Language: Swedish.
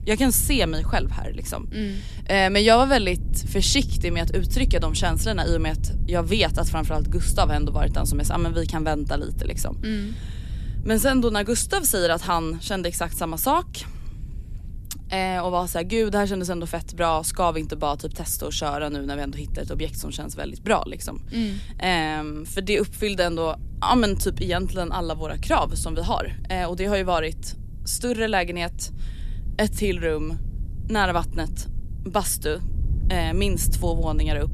jag kan se mig själv här liksom. Mm. Eh, men jag var väldigt försiktig med att uttrycka de känslorna i och med att jag vet att framförallt Gustav har ändå varit den som är men vi kan vänta lite liksom. Mm. Men sen då när Gustav säger att han kände exakt samma sak eh, och var så här. gud det här kändes ändå fett bra, ska vi inte bara typ testa och köra nu när vi ändå hittar ett objekt som känns väldigt bra liksom. Mm. Eh, för det uppfyllde ändå Ja men typ egentligen alla våra krav som vi har. Eh, och det har ju varit större lägenhet, ett till rum, nära vattnet, bastu, eh, minst två våningar